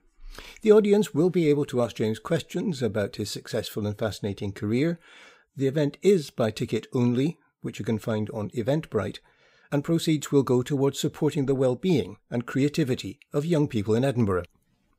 The audience will be able to ask James questions about his successful and fascinating career. The event is by ticket only, which you can find on EventBrite, and proceeds will go towards supporting the well being and creativity of young people in Edinburgh.